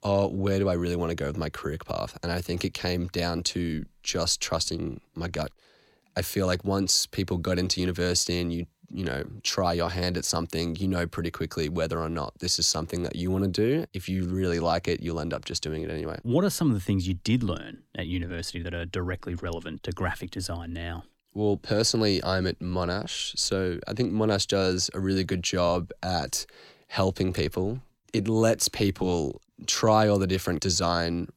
oh where do I really want to go with my career path and I think it came down to just trusting my gut. I feel like once people got into university and you you know try your hand at something, you know pretty quickly whether or not this is something that you want to do. If you really like it, you'll end up just doing it anyway. What are some of the things you did learn at university that are directly relevant to graphic design now? Well, personally I'm at Monash, so I think Monash does a really good job at helping people. It lets people try all the different design